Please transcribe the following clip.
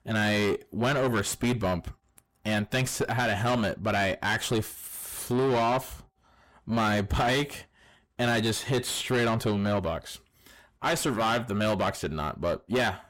and i went over a speed bump and thanks to i had a helmet but i actually f- flew off my bike and i just hit straight onto a mailbox i survived the mailbox did not but yeah